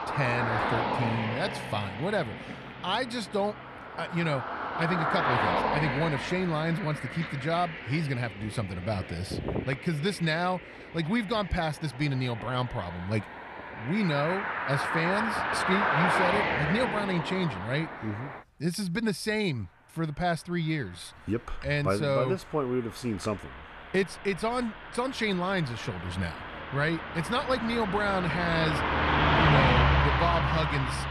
10 or 13. That's fine. Whatever. I just don't, uh, you know, I think a couple of things. I think one, if Shane Lyons wants to keep the job, he's going to have to do something about this. Like, because this now, like, we've gone past this being a Neil Brown problem. Like, we know as fans, Scoot, you said it. Like, Neil Brown ain't changing, right? Mm-hmm. This has been the same for the past three years. Yep. And by, so by this point we would have seen something. It's it's on it's on Shane Lyons' shoulders now, right? It's not like Neil Brown has, you know, the Bob Huggins